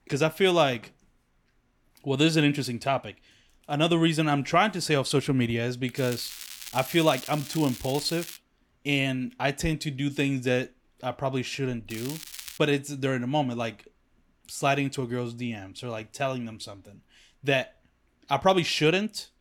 because I feel like well this is an interesting topic. Another reason I'm trying to stay off social media is because I feel like I'm too impulsive and i tend to do things that i probably shouldn't do but it's during the moment like sliding into a girl's dms or like telling them something that i probably shouldn't